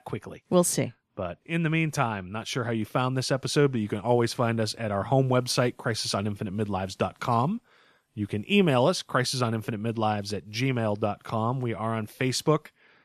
quickly. We'll see. But in the meantime, not sure how you found this episode, but you can always find us at our home website, CrisisOnInfiniteMidlives.com. dot com. You can email us, crisisoninfinitemidlives at gmail dot com. We are on Facebook.